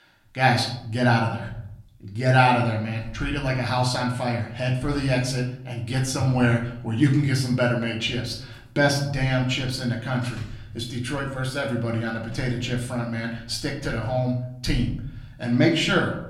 guys get out of there Get out of there, man. Treat it like a house on fire. Head for the exit and get somewhere where you can get some better made chips. Best damn chips in the country. It's Detroit versus everybody on the potato chip front, man. Stick to the home team. And make sure,